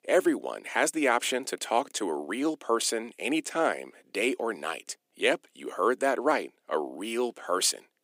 everyone has the option to talk to a real person anytime, day or night. Yep, you heard that right. A real person.